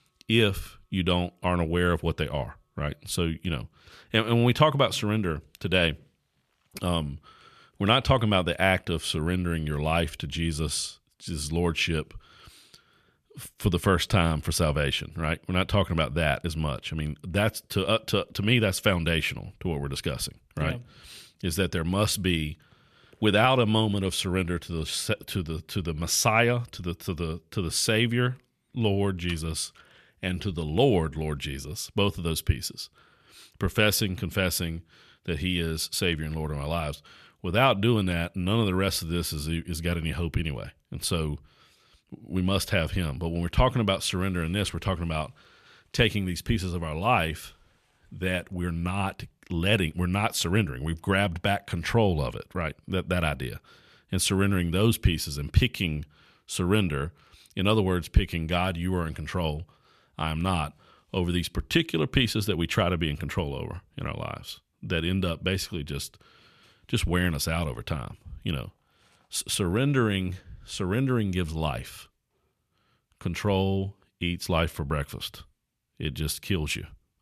if you don't aren't aware of what they are right so you know and, and when we talk about surrender today um we're not talking about the act of surrendering your life to jesus his lordship for the first time for salvation right we're not talking about that as much i mean that's to uh, to to me that's foundational to what we're discussing right yeah. Is that there must be, without a moment of surrender to the to the to the Messiah, to the to the to the Savior, Lord Jesus, and to the Lord, Lord Jesus, both of those pieces, professing, confessing that He is Savior and Lord of our lives. Without doing that, none of the rest of this is, is got any hope anyway. And so we must have Him. But when we're talking about surrender in this, we're talking about taking these pieces of our life that we're not letting we're not surrendering we've grabbed back control of it right that that idea and surrendering those pieces and picking surrender in other words picking god you are in control i am not over these particular pieces that we try to be in control over in our lives that end up basically just just wearing us out over time you know su- surrendering surrendering gives life control eats life for breakfast it just kills you